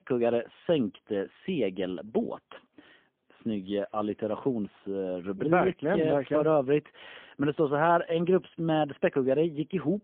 sänkte segelbåt. Snygg alliterationsrubrik verkligen, för verkligen. övrigt. Men det står så här, en grupp med späckhuggare gick